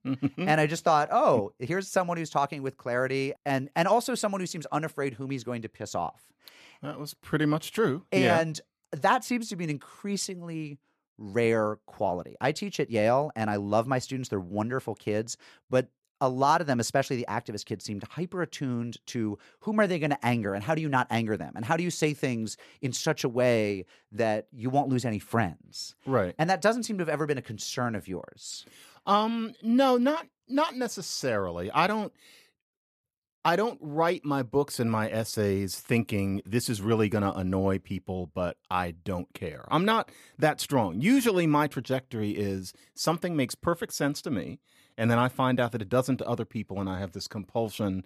and I just thought, "Oh, here's someone who's talking with clarity and and also someone who seems unafraid whom he's going to piss off." That was pretty much true. And yeah. that seems to be an increasingly rare quality. I teach at Yale and I love my students, they're wonderful kids, but a lot of them, especially the activist kids, seemed hyper attuned to whom are they going to anger, and how do you not anger them, and how do you say things in such a way that you won't lose any friends, right? And that doesn't seem to have ever been a concern of yours. Um, no, not not necessarily. I don't. I don't write my books and my essays thinking this is really going to annoy people, but I don't care. I'm not that strong. Usually, my trajectory is something makes perfect sense to me, and then I find out that it doesn't to other people, and I have this compulsion